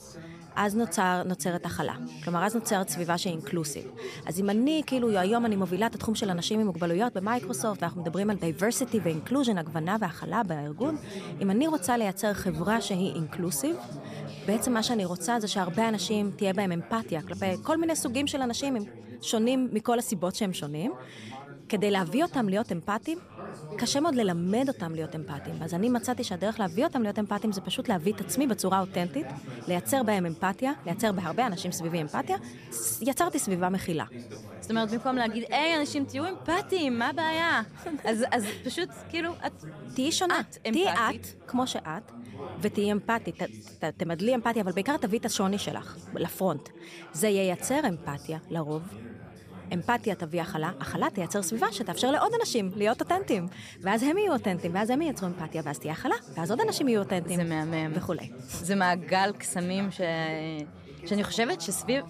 אז נוצר נוצרת הכלה. כלומר, אז נוצרת סביבה שהיא אינקלוסיב. אז אם אני, כאילו, היום אני מובילה את התחום של אנשים עם מוגבלויות במייקרוסופט, ואנחנו מדברים על דייברסיטי ואינקלוז'ן, הגוונה והכלה בארגון, אם אני רוצה לייצר חברה שהיא בעצם מה שאני רוצה זה שהרבה אנשים תהיה בהם אמפתיה כלפי כל מיני סוגים של אנשים עם שונים מכל הסיבות שהם שונים. כדי להביא אותם להיות אמפתיים, קשה מאוד ללמד אותם להיות אמפתיים. אז אני מצאתי שהדרך להביא אותם להיות אמפתיים זה פשוט להביא את עצמי בצורה אותנטית, לייצר בהם אמפתיה, לייצר בהרבה אנשים סביבי אמפתיה, יצרתי סביבה מכילה. זאת אומרת, במקום להגיד, היי, אנשים תהיו אמפתיים, מה הבעיה? אז, אז פשוט כאילו, את תהיי שונה, תהיי את כמו שאת. ותהי אמפתית, תמדלי אמפתיה, אבל בעיקר תביא את השוני שלך לפרונט. זה ייצר אמפתיה, לרוב. אמפתיה תביא אכלה, אכלה תייצר סביבה שתאפשר לעוד אנשים להיות אותנטיים. ואז הם יהיו אותנטיים, ואז הם ייצרו אמפתיה, ואז תהיה אכלה, ואז עוד אנשים יהיו אותנטיים. זה מהמם. וכולי. זה מעגל קסמים ש... שאני חושבת